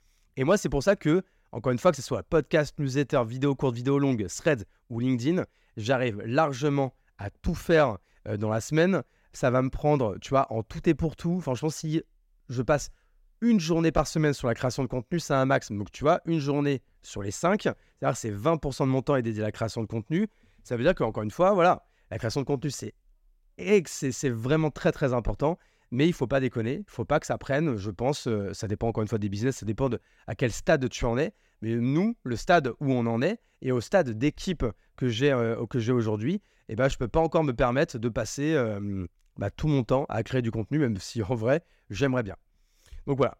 Et moi, c'est pour ça que, encore une fois, que ce soit podcast, newsletter, vidéo courte, vidéo longue, thread ou LinkedIn, j'arrive largement à tout faire euh, dans la semaine. Ça va me prendre, tu vois, en tout et pour tout. Franchement, si je passe une journée par semaine sur la création de contenu, c'est un max. Donc, tu vois, une journée sur les cinq, c'est-à-dire que c'est 20% de mon temps est dédié à la création de contenu. Ça veut dire qu'encore une fois, voilà, la création de contenu, c'est, c'est, c'est vraiment très très important, mais il faut pas déconner, il faut pas que ça prenne, je pense, euh, ça dépend encore une fois des business, ça dépend de à quel stade tu en es, mais nous, le stade où on en est, et au stade d'équipe que j'ai, euh, que j'ai aujourd'hui, eh ben, je ne peux pas encore me permettre de passer euh, bah, tout mon temps à créer du contenu, même si en vrai, j'aimerais bien. Donc voilà,